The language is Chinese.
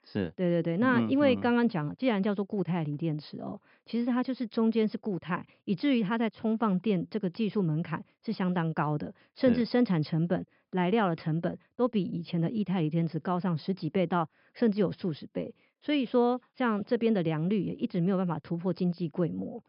是对对对，那因为刚刚讲了、嗯嗯，既然叫做固态锂电池哦，其实它就是中间是固态，以至于它在充放电这个技术门槛是相当高的，甚至生产成本、来料的成本都比以前的液态锂电池高上十几倍到甚至有数十倍。所以说，像这边的良率也一直没有办法突破经济规模。是